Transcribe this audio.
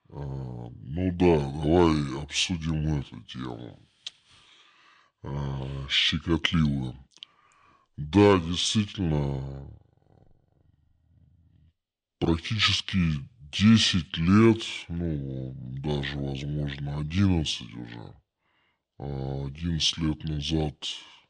ну да, давай обсудим эту тему. А, Щекотливые. щекотливую. Да, действительно, практически 10 лет, ну даже, возможно, 11 уже. 11 лет назад